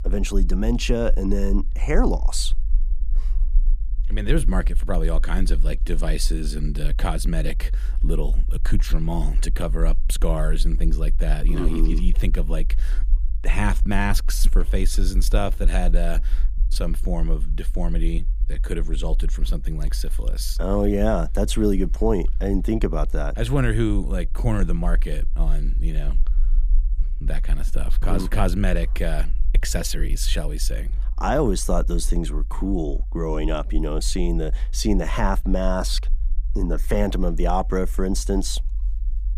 eventually dementia, and then hair loss. I mean, there's market for probably all kinds of like devices and uh, cosmetic little accoutrements to cover up scars and things like that. You know, mm-hmm. you think of like half masks for faces and stuff that had uh, some form of deformity that could have resulted from something like syphilis. Oh, yeah. That's a really good point. I didn't think about that. I just wonder who like cornered the market on, you know, that kind of stuff, Cos- mm-hmm. cosmetic. Uh, accessories shall we say i always thought those things were cool growing up you know seeing the seeing the half mask in the phantom of the opera for instance